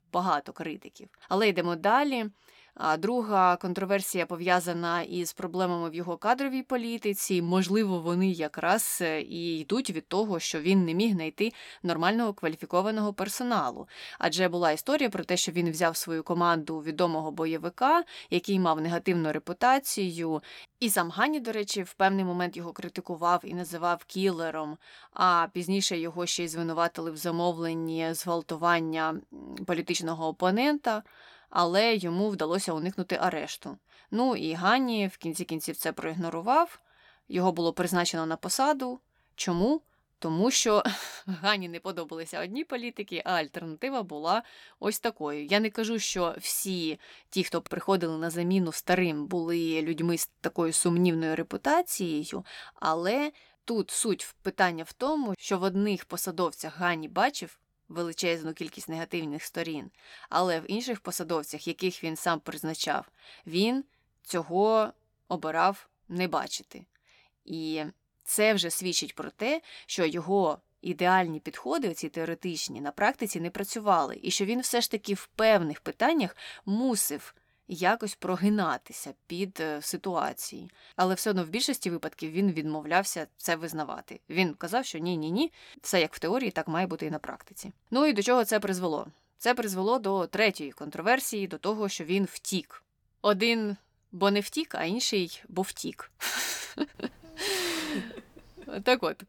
багато критиків. Але йдемо далі. А друга контроверсія пов'язана із проблемами в його кадровій політиці. Можливо, вони якраз і йдуть від того, що він не міг знайти нормального кваліфікованого персоналу, адже була історія про те, що він взяв свою команду відомого бойовика, який мав негативну репутацію, і сам Гані, до речі, в певний момент його критикував і називав кілером. А пізніше його ще й звинуватили в замовленні згвалтування політичного опонента. Але йому вдалося уникнути арешту. Ну і Ганні в кінці кінців це проігнорував, його було призначено на посаду. Чому? Тому що Гані не подобалися одні політики, а альтернатива була ось такою. Я не кажу, що всі ті, хто приходили на заміну старим, були людьми з такою сумнівною репутацією. Але тут суть питання в тому, що в одних посадовцях Гані бачив. Величезну кількість негативних сторін, але в інших посадовцях, яких він сам призначав, він цього обирав не бачити. І це вже свідчить про те, що його ідеальні підходи, оці теоретичні, на практиці не працювали, і що він все ж таки в певних питаннях мусив. Якось прогинатися під ситуацію, але все одно в більшості випадків він відмовлявся це визнавати. Він казав, що ні-ні ні, все як в теорії, так має бути і на практиці. Ну і до чого це призвело? Це призвело до третьої контроверсії, до того, що він втік. Один бо не втік, а інший бо втік. Так от,